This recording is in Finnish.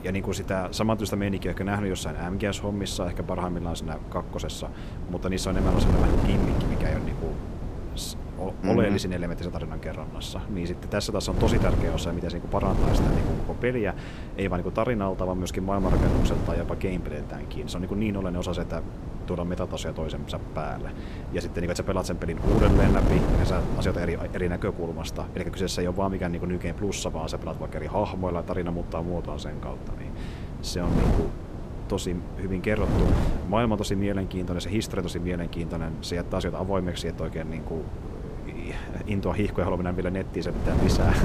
ja niin kuin sitä samantyyppistä meininkiä on ehkä nähnyt jossain MGS-hommissa, ehkä parhaimmillaan siinä kakkosessa, mutta niissä on enemmän ollut sellainen vähän niin kuin gimmikki, mikä ei ole niin kuin, oleellisin mm-hmm. elementti se tarinan kerronnassa. Niin sitten tässä taas on tosi tärkeä osa mitä miten se parantaa sitä koko peliä, ei vain tarinalta, vaan myöskin maailmanrakennukselta tai jopa gameplayltäänkin. Se on niin, niin olennainen osa se, että tuodaan metatasoja toisensa päälle. Ja sitten että sä pelaat sen pelin uudelleen läpi ja sä asioita eri, eri näkökulmasta, eli kyseessä ei ole vaan mikään nykeen plussa, vaan sä pelaat vaikka eri hahmoilla ja tarina muuttaa muotoaan sen kautta, niin se on niin kuin tosi hyvin kerrottu. Maailma on tosi mielenkiintoinen, se historia on tosi mielenkiintoinen, se jättää asioita avoimeksi, että oikein niin kuin, intoa hiihkoja haluaa mennä vielä nettiin, se pitää lisää